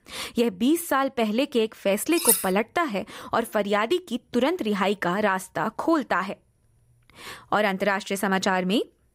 यह 20 साल पहले के एक फैसले को पलटता है और फरियादी की तुरंत रिहाई का रास्ता खोलता है और